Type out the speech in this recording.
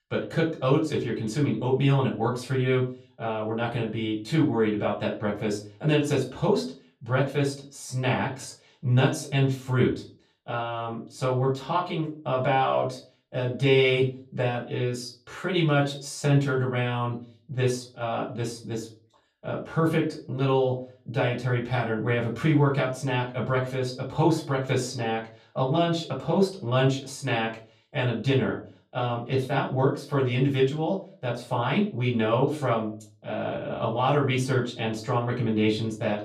But cooked oats, if you're consuming oatmeal and it works for you, uh, we're not going to be too worried about that breakfast. And then it says post breakfast snacks, nuts and fruit. Um, so we're talking about a day that is pretty much centered around this uh, this this uh, perfect little. Dietary pattern where you have a pre workout snack, a breakfast, a post breakfast snack, a lunch, a post lunch snack, and a dinner. Um, If that works for the individual, that's fine. We know from uh, a lot of research and strong recommendations that